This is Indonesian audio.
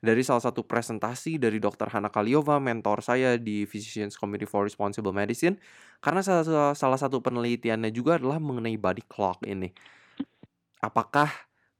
dari salah satu presentasi dari Dr. Hana Kaliova, mentor saya di Physicians Committee for Responsible Medicine. Karena salah, salah satu penelitiannya juga adalah mengenai body clock ini. Apakah